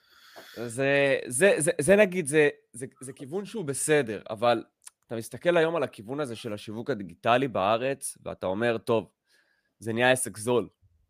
זה, זה, זה נגיד, זה, זה, זה כיוון שהוא בסדר, אבל... אתה מסתכל היום על הכיוון הזה של השיווק הדיגיטלי בארץ, ואתה אומר, טוב, זה נהיה עסק זול.